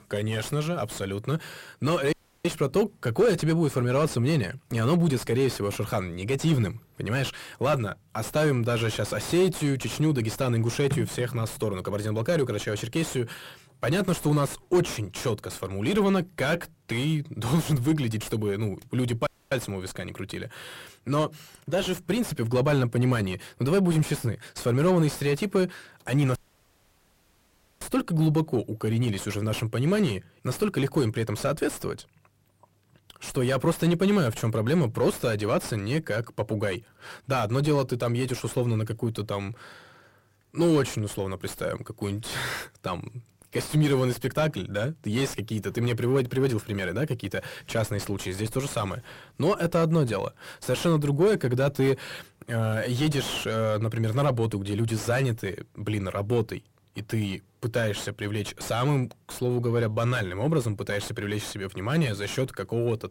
конечно же, абсолютно. Но речь про то, какое тебе будет формироваться мнение. И оно будет, скорее всего, Шерхан, негативным, понимаешь? Ладно, оставим даже сейчас Осетию, Чечню, Дагестан, Ингушетию, всех нас в сторону, Кабардино-Балкарию, Карачаево-Черкесию. Понятно, что у нас очень четко сформулировано, как ты должен выглядеть, чтобы ну, люди пальцем у виска не крутили. Но даже в принципе, в глобальном понимании, ну давай будем честны, сформированные стереотипы, они настолько глубоко укоренились уже в нашем понимании, настолько легко им при этом соответствовать, что я просто не понимаю, в чем проблема, просто одеваться не как попугай. Да, одно дело, ты там едешь условно на какую-то там, ну очень условно, представим, какую-нибудь там костюмированный спектакль, да, есть какие-то, ты мне приводил в примеры, да, какие-то частные случаи, здесь то же самое. Но это одно дело. Совершенно другое, когда ты... Едешь, например, на работу, где люди заняты, блин, работой, и ты пытаешься привлечь самым, к слову говоря, банальным образом, пытаешься привлечь к себе внимание за счет какого-то